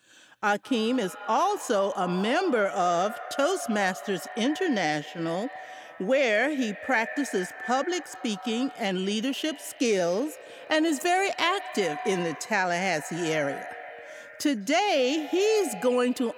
Akeem is also a member of Toastmasters International, where he practices public speaking and leadership skills and is very active in the Tallahassee area. Today, he's going to